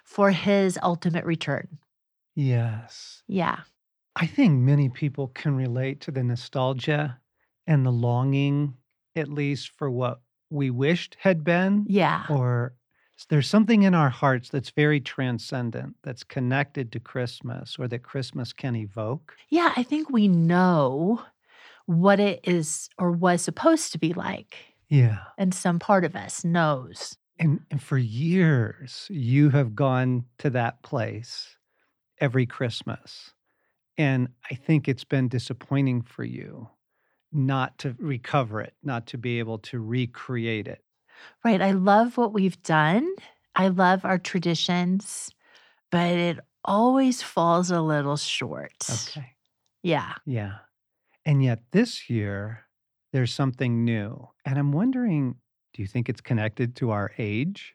for his ultimate return yes yeah i think many people can relate to the nostalgia and the longing at least for what we wished had been yeah or there's something in our hearts that's very transcendent, that's connected to Christmas, or that Christmas can evoke. Yeah, I think we know what it is or was supposed to be like. Yeah. And some part of us knows. And, and for years, you have gone to that place every Christmas. And I think it's been disappointing for you not to recover it, not to be able to recreate it. Right. I love what we've done. I love our traditions, but it always falls a little short. Okay. Yeah. Yeah. And yet this year, there's something new. And I'm wondering do you think it's connected to our age?